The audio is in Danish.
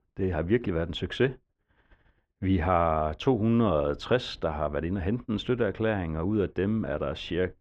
Det har virkelig været en succes. Vi har 260, der har været inde og hentet en støtteerklæring, og ud af dem er der